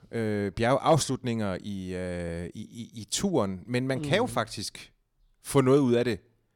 øh, bjergafslutninger i øh, i i turen men man kan mm. jo faktisk få noget ud af det